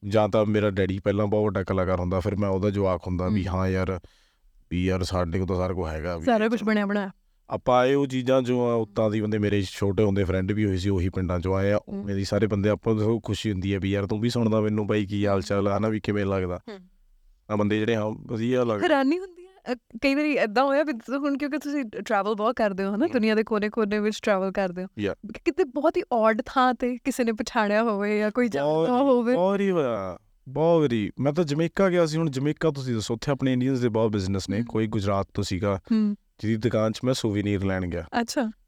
ਜਾਂ ਤਾਂ ਮੇਰਾ ਡੈਡੀ ਪਹਿਲਾਂ ਬਹੁਤ ਵੱਡਾ ਕਲਾਕਾਰ ਹੁੰਦਾ ਫਿਰ ਮੈਂ ਉਹਦਾ ਜਵਾਕ ਹੁੰਦਾ ਵੀ ਹਾਂ ਯਾਰ ਵੀ ਯਾਰ ਸਾਡੇ ਕੋ ਤਾਂ ਸਾਰਾ ਕੁਝ ਹੈਗਾ ਵੀ ਸਾਰੇ ਵਿੱਚ ਬਣਿਆ ਬਣਿਆ ਆਪਾਂ ਇਹੋ ਚੀਜ਼ਾਂ ਜੋ ਉੱਤਾਂ ਦੀ ਬੰਦੇ ਮੇਰੇ ਛੋਟੇ ਹੁੰਦੇ ਫਰੈਂਡ ਵੀ ਹੋਏ ਸੀ ਉਹੀ ਪਿੰਡਾਂ ਚੋਂ ਆਏ ਆ ਮੇਰੀ ਸਾਰੇ ਬੰਦੇ ਆਪਾਂ ਨੂੰ ਖੁਸ਼ੀ ਹੁੰਦੀ ਹੈ ਵੀ ਯਾਰ ਤੂੰ ਵੀ ਸੁਣਦਾ ਮੈਨੂੰ ਬਾਈ ਕੀ ਹਾਲ ਚਾਲ ਹੈ ਨਾ ਵੀ ਕਿਵੇਂ ਲੱਗਦਾ ਆ ਬੰਦੇ ਜਿਹੜੇ ਹਨ ਵਧੀਆ ਲੱਗ ਰਹੇ ਹਨ ਨਹੀਂ ਹੁੰਦੀ ਕਈ ਵਾਰੀ ਐਦਾਂ ਹੋਇਆ ਮੈਂ ਤੁਹਾਨੂੰ ਕਿਉਂਕਿ ਤੁਸੀਂ ਟਰੈਵਲ ਬਹੁਤ ਕਰਦੇ ਹੋ ਹਨਾ ਦੁਨੀਆ ਦੇ ਕੋਨੇ-ਕੋਨੇ ਵਿੱਚ ਟਰੈਵਲ ਕਰਦੇ ਹੋ ਕਿਤੇ ਬਹੁਤ ਹੀ ਆਡ ਥਾ ਤੇ ਕਿਸੇ ਨੇ ਪਛਾਣਿਆ ਹੋਵੇ ਜਾਂ ਕੋਈ ਜਾਣੋ ਹੋਵੇ ਹੋਰ ਹੀ ਬਹੁਤ ਵਧੀਆ ਮੈਂ ਤਾਂ ਜਮੈਕਾ ਗਿਆ ਸੀ ਹੁਣ ਜਮੈਕਾ ਤੁਸੀਂ ਦੱਸੋ ਉੱਥੇ ਆਪਣੇ ਇੰਡੀਅਨਸ ਦੇ ਬਹੁਤ بزਨਸ ਨੇ ਕੋਈ ਇਹਦੀ ਦੁਕਾਨ 'ਚ ਮੈਂ ਸੂਵੀਨੀਅਰ ਲੈਣ ਗਿਆ। ਅੱਛਾ।